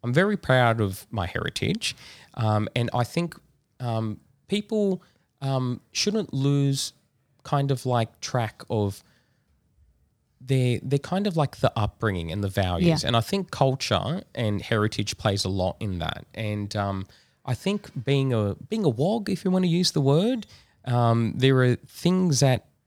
I'm very proud of my heritage, um, and I think um, people um, shouldn't lose kind of like track of. They're, they're kind of like the upbringing and the values yeah. and I think culture and heritage plays a lot in that and um, I think being a being a wog if you want to use the word, um, there are things that